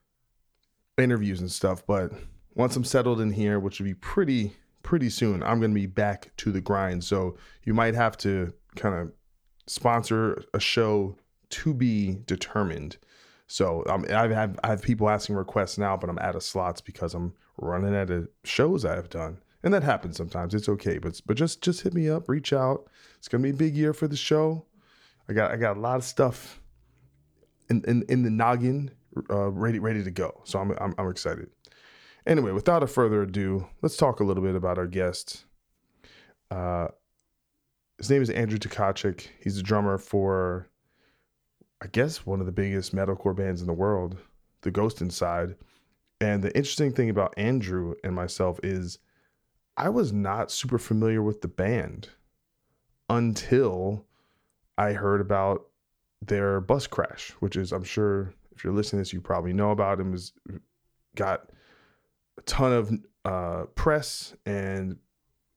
interviews and stuff. But once I'm settled in here, which will be pretty pretty soon, I'm going to be back to the grind. So you might have to kind of sponsor a show to be determined. So um, I've had I have people asking requests now, but I'm out of slots because I'm running out of shows I have done, and that happens sometimes. It's okay, but but just just hit me up, reach out. It's going to be a big year for the show. I got I got a lot of stuff, in in, in the noggin, uh, ready ready to go. So I'm I'm I'm excited. Anyway, without further ado, let's talk a little bit about our guest. Uh, his name is Andrew Takachik He's a drummer for, I guess one of the biggest metalcore bands in the world, The Ghost Inside. And the interesting thing about Andrew and myself is, I was not super familiar with the band, until. I heard about their bus crash which is I'm sure if you're listening to this you probably know about it. it was got a ton of uh press and